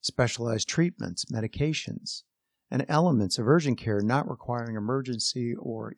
Specialized treatments, medications, and elements of urgent care not requiring emergency or